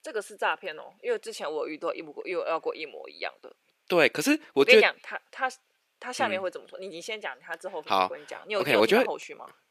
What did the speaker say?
、这个是诈骗哦，因为之前我遇到一模又要过一模一样的，对，可是我,觉得我跟你讲，他他。他下面会怎么说？你、嗯、你先讲他之后，会跟你讲，你有听